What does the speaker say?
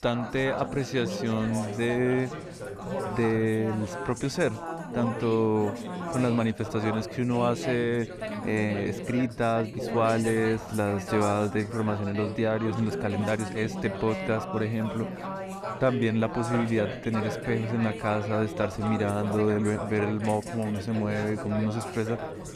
apreciación del de, de propio ser, tanto con las manifestaciones que uno hace, eh, escritas, visuales, las llevadas de información en los diarios, en los calendarios, este podcast, por ejemplo, también la posibilidad de tener espejos en la casa, de estarse mirando, de ver, ver el modo como uno se mueve, cómo uno se expresa,